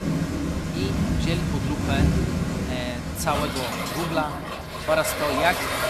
i wzięli pod lupę całego Google oraz to jak